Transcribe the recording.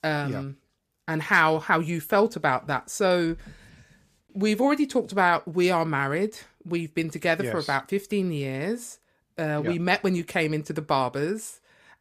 yeah and how, how you felt about that so we've already talked about we are married we've been together yes. for about 15 years uh, yep. we met when you came into the barbers